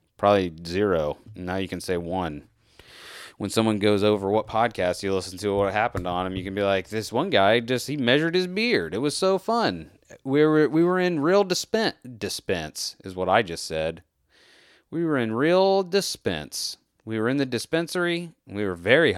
Probably zero. Now you can say one. When someone goes over what podcast you listen to, or what happened on them, you can be like, "This one guy just he measured his beard. It was so fun." We were, we were in real dispense, dispense is what i just said we were in real dispense we were in the dispensary and we were very